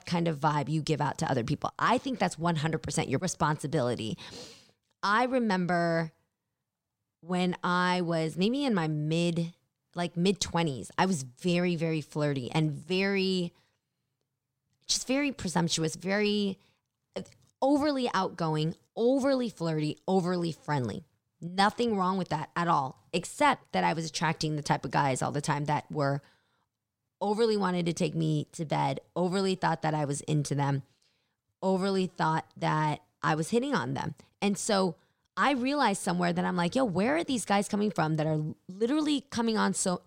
kind of vibe you give out to other people i think that's 100% your responsibility i remember when i was maybe in my mid like mid 20s, I was very, very flirty and very, just very presumptuous, very overly outgoing, overly flirty, overly friendly. Nothing wrong with that at all, except that I was attracting the type of guys all the time that were overly wanted to take me to bed, overly thought that I was into them, overly thought that I was hitting on them. And so I realized somewhere that I'm like, yo, where are these guys coming from that are literally coming on so uh,